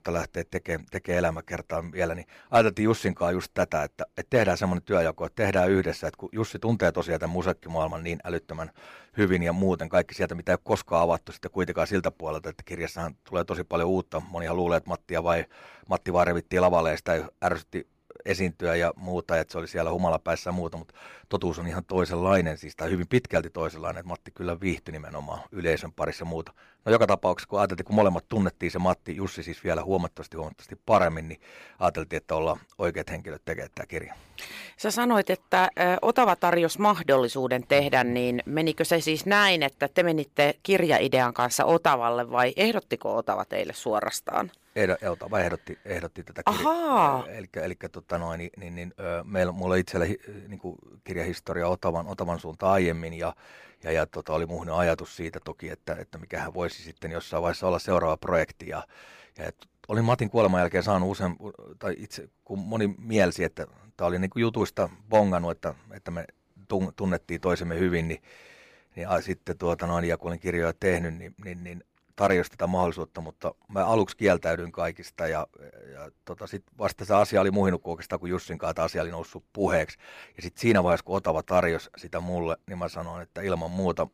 lähteä tekemään teke- teke- elämä kertaan vielä, niin ajateltiin Jussinkaan just tätä, että, että tehdään semmoinen työjako, että tehdään yhdessä, että kun Jussi tuntee tosiaan tämän musiikkimaailman niin älyttömän hyvin ja muuten kaikki sieltä, mitä ei ole koskaan avattu, sitten kuitenkaan siltä puolelta, että kirjassahan tulee tosi paljon uutta, monihan luulee, että Mattia vai Matti vaan lavalle ja sitä ärsytti esiintyä ja muuta, että se oli siellä humalapäissä ja muuta, mutta totuus on ihan toisenlainen, siis hyvin pitkälti toisenlainen, että Matti kyllä viihtyi nimenomaan yleisön parissa muuta. No joka tapauksessa, kun ajateltiin, kun molemmat tunnettiin se Matti Jussi siis vielä huomattavasti, huomattavasti paremmin, niin ajateltiin, että ollaan oikeat henkilöt tekemään tämä kirja. Sä sanoit, että Otava tarjosi mahdollisuuden tehdä, niin menikö se siis näin, että te menitte kirjaidean kanssa Otavalle vai ehdottiko Otava teille suorastaan? Ehdo, Ehdottiin ehdotti, tätä kirjaa. Eli, elikkä, elikkä, tuota, niin, niin, niin, öö, meillä, mulla oli itsellä niinku, kirjahistoria Otavan, Otavan aiemmin ja, ja, ja tota, oli muuhun ajatus siitä toki, että, että mikä voisi sitten jossain vaiheessa olla seuraava projekti. Ja, ja et, olin Matin kuoleman jälkeen saanut usein, tai itse, kun moni mielsi, että tämä oli niin jutuista bongannut, että, että, me tunnettiin toisemme hyvin, niin, ja sitten tuota, noin, ja kun olin kirjoja tehnyt, niin, niin, niin tarjosi tätä mahdollisuutta, mutta mä aluksi kieltäydyn kaikista ja, ja tota, sit vasta se asia oli muhinut, kun oikeastaan kun Jussin kautta asia oli noussut puheeksi. Ja sitten siinä vaiheessa, kun Otava tarjosi sitä mulle, niin mä sanoin, että ilman muuta